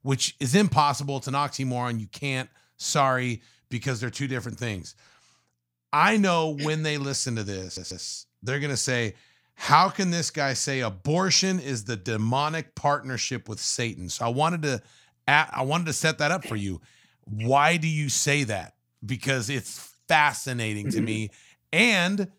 which is impossible, it's an oxymoron. You can't, sorry, because they're two different things. I know when they listen to this, they're gonna say. How can this guy say abortion is the demonic partnership with Satan? So I wanted to add, I wanted to set that up for you. Why do you say that? Because it's fascinating mm-hmm. to me and